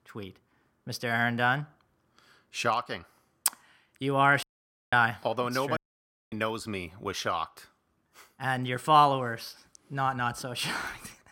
tweet mr Aaron Dunn. Shocking. You are a guy. Although That's nobody actually knows me was shocked. And your followers, not not so